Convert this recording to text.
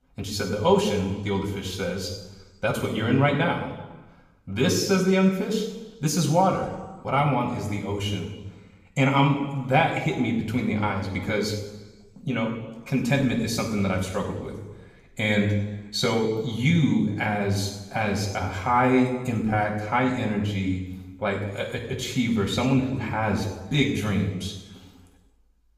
and she said the ocean the older fish says that's what you're in right now this says the young fish this is water what i want is the ocean and i'm that hit me between the eyes because you know contentment is something that i've struggled with and so you as as a high impact high energy like a, a achiever someone who has big dreams